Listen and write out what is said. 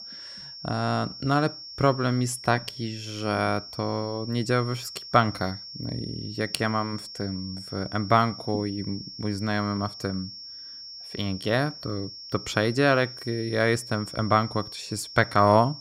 No ale Problem jest taki, że to nie działa we wszystkich bankach. No i jak ja mam w tym w m i mój znajomy ma w tym w ING, to, to przejdzie, ale jak ja jestem w M-Banku, a ktoś jest w PKO,